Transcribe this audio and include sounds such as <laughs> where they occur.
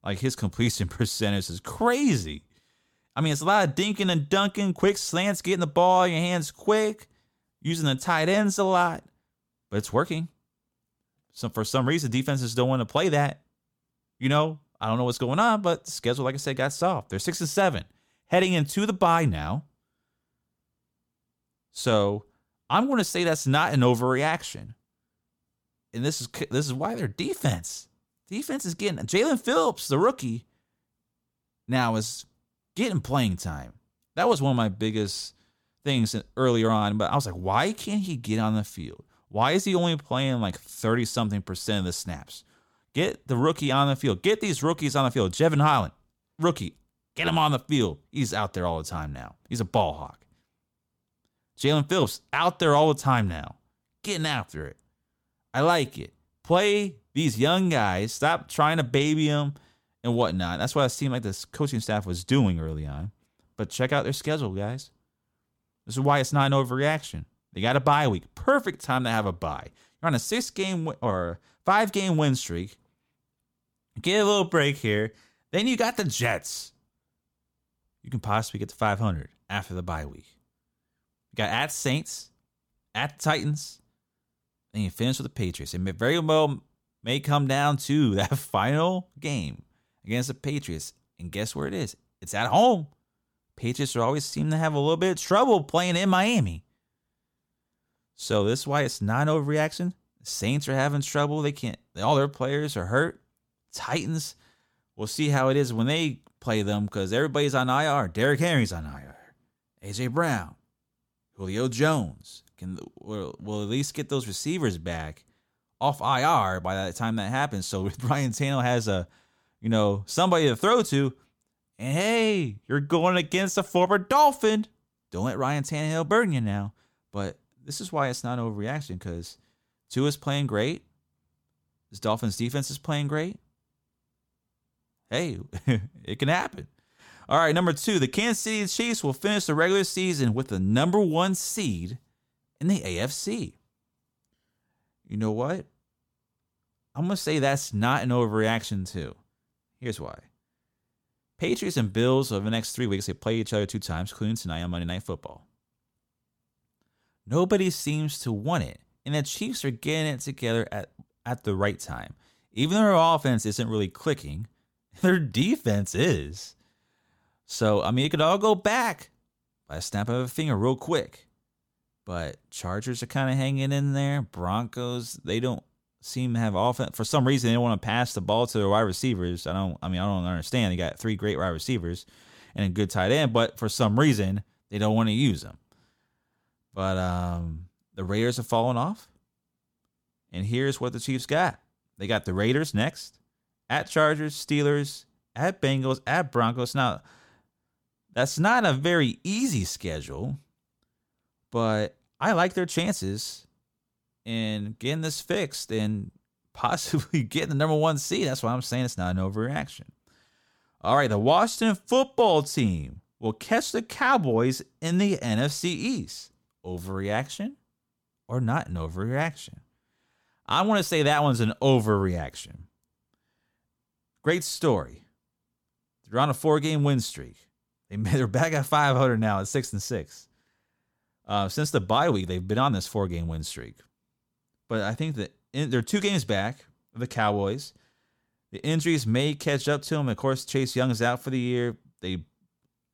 Like his completion percentage is crazy. I mean, it's a lot of dinking and dunking, quick slants, getting the ball, your hands quick, using the tight ends a lot, but it's working. So for some reason, defenses don't want to play that. You know, I don't know what's going on, but the schedule, like I said, got soft. They're 6-7. Heading into the bye now. So I'm going to say that's not an overreaction. And this is, this is why their defense. Defense is getting Jalen Phillips, the rookie, now is. Getting playing time. That was one of my biggest things earlier on. But I was like, why can't he get on the field? Why is he only playing like 30 something percent of the snaps? Get the rookie on the field. Get these rookies on the field. Jevin Holland, rookie. Get him on the field. He's out there all the time now. He's a ball hawk. Jalen Phillips, out there all the time now. Getting after it. I like it. Play these young guys. Stop trying to baby them. And whatnot. That's what it seemed like this coaching staff was doing early on. But check out their schedule, guys. This is why it's not an overreaction. They got a bye week. Perfect time to have a bye. You're on a six game or five game win streak. Get a little break here. Then you got the Jets. You can possibly get to 500 after the bye week. You got at Saints, at Titans, and you finish with the Patriots. It very well may come down to that final game. Against the Patriots. And guess where it is? It's at home. Patriots always seem to have a little bit of trouble playing in Miami. So, this is why it's not an overreaction. Saints are having trouble. They can't, they, all their players are hurt. Titans, we'll see how it is when they play them because everybody's on IR. Derrick Henry's on IR. AJ Brown, Julio Jones. can. We'll, we'll at least get those receivers back off IR by the time that happens. So, <laughs> Brian Tannell has a. You know, somebody to throw to. And hey, you're going against a former Dolphin. Don't let Ryan Tannehill burn you now. But this is why it's not an overreaction, because two is playing great. This Dolphins defense is playing great. Hey, <laughs> it can happen. All right, number two, the Kansas City Chiefs will finish the regular season with the number one seed in the AFC. You know what? I'm gonna say that's not an overreaction too. Here's why. Patriots and Bills over the next three weeks, they play each other two times, including tonight on Monday Night Football. Nobody seems to want it. And the Chiefs are getting it together at, at the right time. Even though their offense isn't really clicking, their defense is. So, I mean, it could all go back by a snap of a finger, real quick. But Chargers are kind of hanging in there. Broncos, they don't. Seem to have often for some reason they don't want to pass the ball to their wide receivers. I don't I mean I don't understand. They got three great wide receivers and a good tight end, but for some reason they don't want to use them. But um the Raiders have fallen off. And here's what the Chiefs got. They got the Raiders next at Chargers, Steelers, at Bengals, at Broncos. Now that's not a very easy schedule, but I like their chances. And getting this fixed and possibly getting the number one seed. That's why I'm saying it's not an overreaction. All right. The Washington football team will catch the Cowboys in the NFC East. Overreaction or not an overreaction? I want to say that one's an overreaction. Great story. They're on a four game win streak. They're back at 500 now at 6 and 6. Uh, since the bye week, they've been on this four game win streak. But I think that in, they're two games back, the Cowboys. The injuries may catch up to them. Of course, Chase Young is out for the year. They